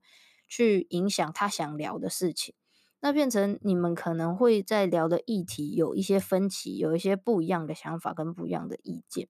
去影响他想聊的事情。那变成你们可能会在聊的议题有一些分歧，有一些不一样的想法跟不一样的意见